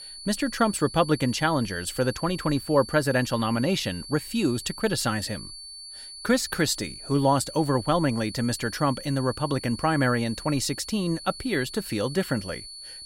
Mr. Trump's Republican challengers for the 2024 presidential nomination refuse to criticize him. Chris Christie, who lost overwhelmingly to Mr. Trump in the Republican primary in 2016, appears to feel differently.